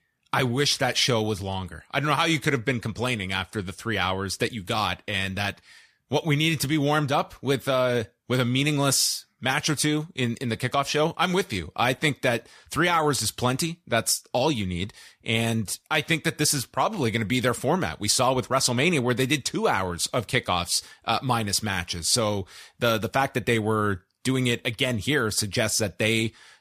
I wish that show was longer. I don't know how you could have been complaining after the three hours that you got, and that what we needed to be warmed up with a uh, with a meaningless. Match or two in, in the kickoff show. I'm with you. I think that three hours is plenty. That's all you need. And I think that this is probably going to be their format. We saw with WrestleMania where they did two hours of kickoffs, uh, minus matches. So the the fact that they were doing it again here suggests that they